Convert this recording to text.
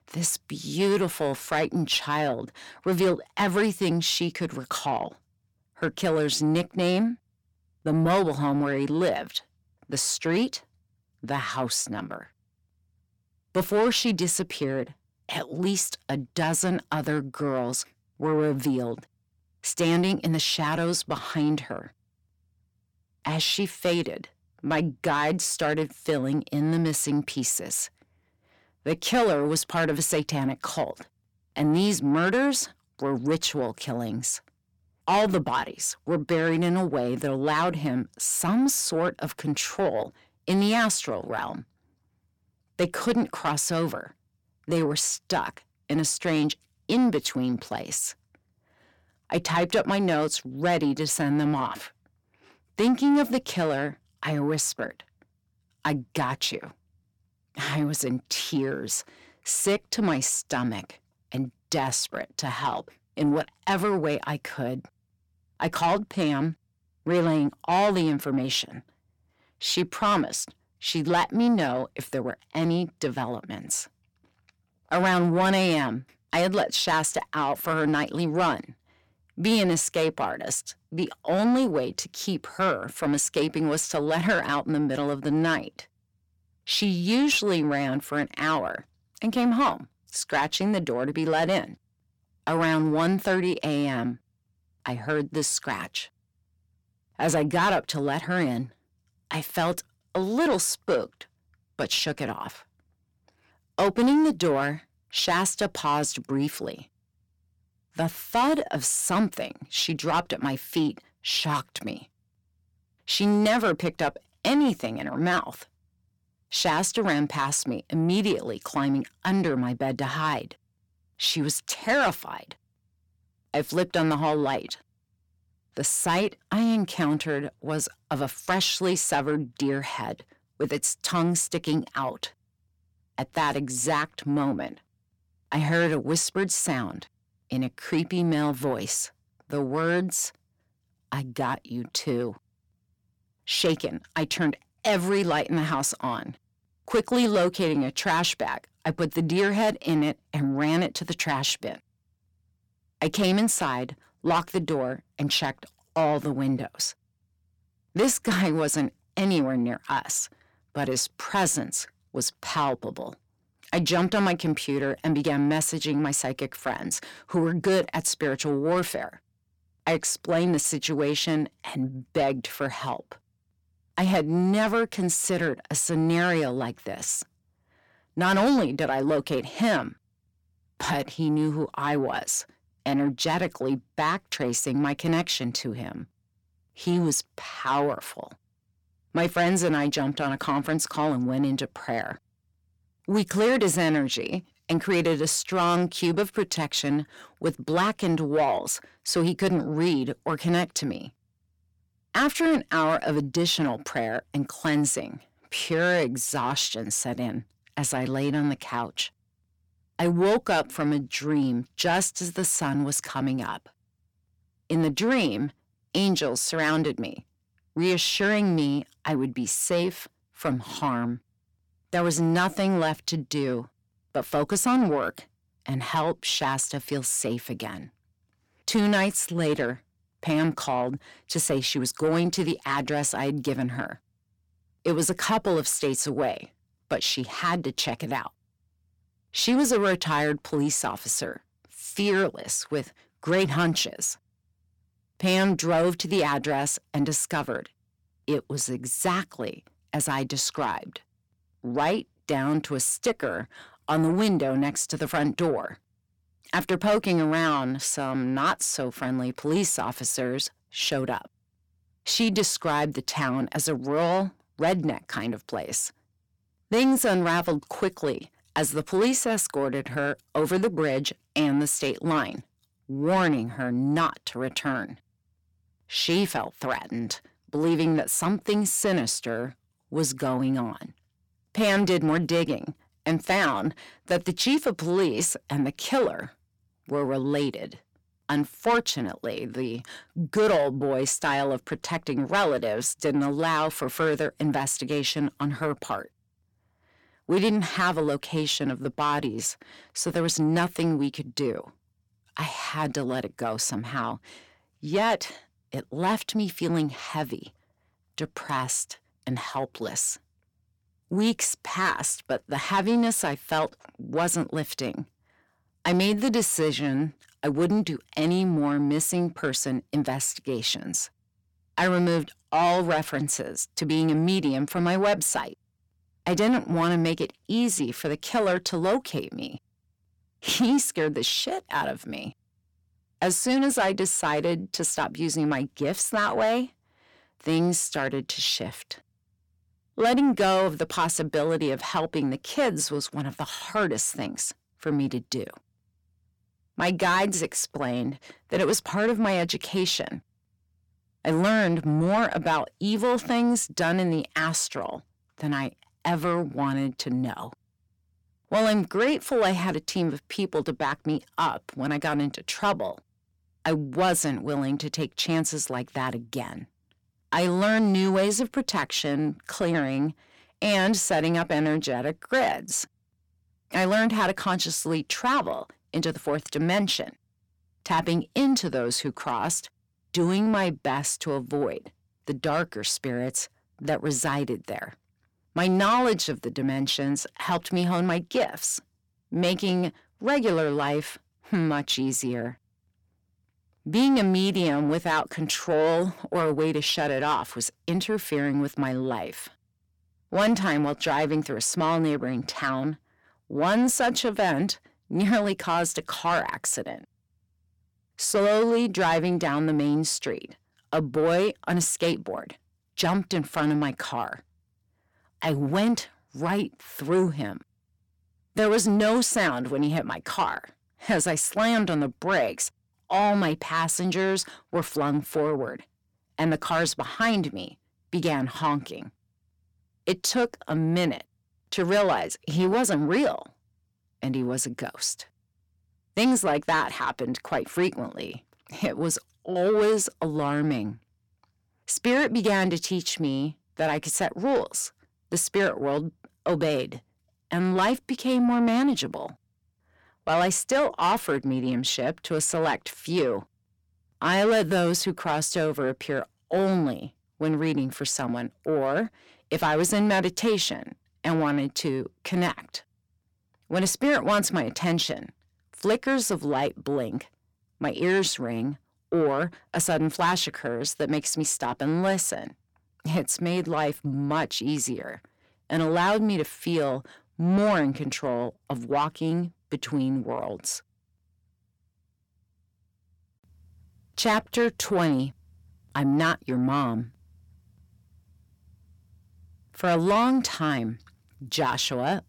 This beautiful, frightened child revealed everything she could recall her killer's nickname, the mobile home where he lived, the street, the house number. Before she disappeared, at least a dozen other girls were revealed standing in the shadows behind her. As she faded, my guide started filling in the missing pieces. The killer was part of a satanic cult, and these murders were ritual killings. All the bodies were buried in a way that allowed him some sort of control in the astral realm. They couldn't cross over, they were stuck in a strange in between place. I typed up my notes, ready to send them off. Thinking of the killer, I whispered, I got you. I was in tears, sick to my stomach, and desperate to help in whatever way I could. I called Pam, relaying all the information. She promised she'd let me know if there were any developments. Around 1 a.m., I had let Shasta out for her nightly run. Being an escape artist, the only way to keep her from escaping was to let her out in the middle of the night. She usually ran for an hour and came home scratching the door to be let in. Around 1:30 a.m. I heard the scratch. As I got up to let her in, I felt a little spooked but shook it off. Opening the door, Shasta paused briefly. The thud of something she dropped at my feet shocked me. She never picked up anything in her mouth. Shasta ran past me, immediately climbing under my bed to hide. She was terrified. I flipped on the hall light. The sight I encountered was of a freshly severed deer head with its tongue sticking out. At that exact moment, I heard a whispered sound in a creepy male voice the words, I got you too. Shaken, I turned. Every light in the house on. Quickly locating a trash bag, I put the deer head in it and ran it to the trash bin. I came inside, locked the door, and checked all the windows. This guy wasn't anywhere near us, but his presence was palpable. I jumped on my computer and began messaging my psychic friends, who were good at spiritual warfare. I explained the situation and begged for help. I had never considered a scenario like this. Not only did I locate him, but he knew who I was, energetically backtracing my connection to him. He was powerful. My friends and I jumped on a conference call and went into prayer. We cleared his energy and created a strong cube of protection with blackened walls so he couldn't read or connect to me. After an hour of additional prayer and cleansing, pure exhaustion set in as I laid on the couch. I woke up from a dream just as the sun was coming up. In the dream, angels surrounded me, reassuring me I would be safe from harm. There was nothing left to do but focus on work and help Shasta feel safe again. Two nights later, Pam called to say she was going to the address I had given her. It was a couple of states away, but she had to check it out. She was a retired police officer, fearless with great hunches. Pam drove to the address and discovered it was exactly as I described, right down to a sticker on the window next to the front door. After poking around, some not so friendly police officers showed up. She described the town as a rural, redneck kind of place. Things unraveled quickly as the police escorted her over the bridge and the state line, warning her not to return. She felt threatened, believing that something sinister was going on. Pam did more digging and found that the chief of police and the killer were related unfortunately the good old boy style of protecting relatives didn't allow for further investigation on her part we didn't have a location of the bodies so there was nothing we could do i had to let it go somehow yet it left me feeling heavy depressed and helpless weeks passed but the heaviness i felt wasn't lifting I made the decision I wouldn't do any more missing person investigations. I removed all references to being a medium from my website. I didn't want to make it easy for the killer to locate me. He scared the shit out of me. As soon as I decided to stop using my gifts that way, things started to shift. Letting go of the possibility of helping the kids was one of the hardest things for me to do. My guides explained that it was part of my education. I learned more about evil things done in the astral than I ever wanted to know. While I'm grateful I had a team of people to back me up when I got into trouble, I wasn't willing to take chances like that again. I learned new ways of protection, clearing, and setting up energetic grids. I learned how to consciously travel. Into the fourth dimension, tapping into those who crossed, doing my best to avoid the darker spirits that resided there. My knowledge of the dimensions helped me hone my gifts, making regular life much easier. Being a medium without control or a way to shut it off was interfering with my life. One time while driving through a small neighboring town, one such event. Nearly caused a car accident. Slowly driving down the main street, a boy on a skateboard jumped in front of my car. I went right through him. There was no sound when he hit my car. As I slammed on the brakes, all my passengers were flung forward, and the cars behind me began honking. It took a minute to realize he wasn't real. And he was a ghost. Things like that happened quite frequently. It was always alarming. Spirit began to teach me that I could set rules. The spirit world obeyed, and life became more manageable. While I still offered mediumship to a select few, I let those who crossed over appear only when reading for someone or if I was in meditation and wanted to connect. When a spirit wants my attention, flickers of light blink, my ears ring, or a sudden flash occurs that makes me stop and listen. It's made life much easier and allowed me to feel more in control of walking between worlds. Chapter 20 I'm Not Your Mom For a long time, Joshua,